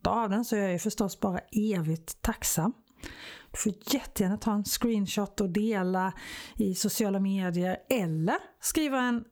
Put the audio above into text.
av den så är jag ju förstås bara evigt tacksam. Du får jättegärna ta en screenshot och dela i sociala medier eller skriva en